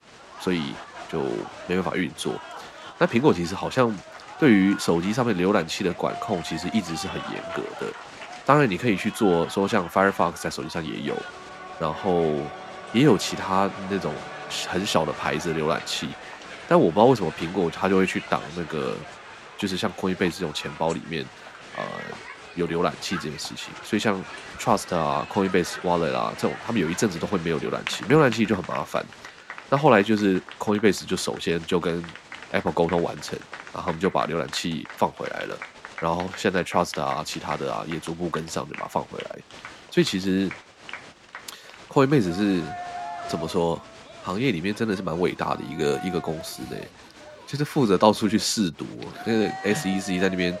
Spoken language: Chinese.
，所以就没办法运作。那苹果其实好像对于手机上面浏览器的管控，其实一直是很严格的。当然，你可以去做，说像 Firefox 在手机上也有，然后也有其他那种很小的牌子的浏览器。但我不知道为什么苹果它就会去挡那个，就是像 Coinbase 这种钱包里面，呃。有浏览器这件事情，所以像 Trust 啊、Coinbase Wallet 啊这种，他们有一阵子都会没有浏览器，没有浏览器就很麻烦。那后来就是 Coinbase 就首先就跟 Apple 沟通完成，然后他们就把浏览器放回来了。然后现在 Trust 啊、其他的啊也逐步跟上，就把放回来。所以其实 Coinbase 是怎么说，行业里面真的是蛮伟大的一个一个公司呢，就是负责到处去试毒，那个 SEC 在那边